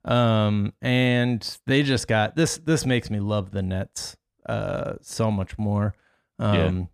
Um, and they just got this, this makes me love the Nets uh, so much more. Um,